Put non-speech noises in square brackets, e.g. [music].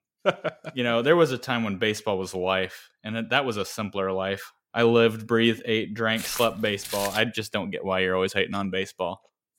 [laughs] you know there was a time when baseball was life and it, that was a simpler life I lived, breathed, ate, drank, slept baseball. I just don't get why you're always hating on baseball.